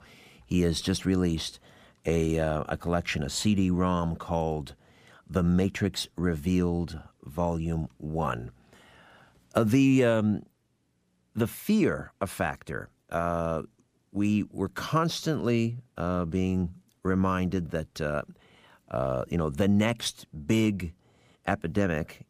he has just released a uh, a collection, a CD-ROM called The Matrix Revealed, Volume One. Uh, the um, The fear a factor. Uh, we were constantly uh, being reminded that uh, uh, you know the next big epidemic